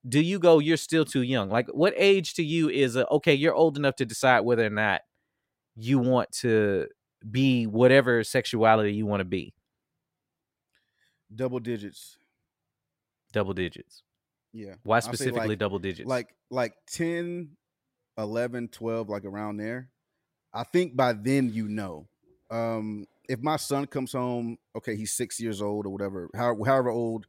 do you go, you're still too young? Like, what age to you is a, okay? You're old enough to decide whether or not you want to be whatever sexuality you want to be? Double digits. Double digits. Yeah. Why specifically like, double digits? Like, like 10, 11, 12, like around there i think by then you know um, if my son comes home okay he's six years old or whatever however, however old